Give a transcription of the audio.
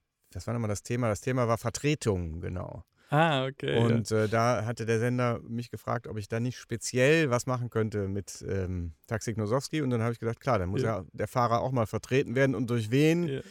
das war nochmal das Thema. Das Thema war Vertretung genau. Ah, okay. Und ja. äh, da hatte der Sender mich gefragt, ob ich da nicht speziell was machen könnte mit ähm, Taxi Knosowski Und dann habe ich gedacht, klar, dann muss ja. ja der Fahrer auch mal vertreten werden und durch wen?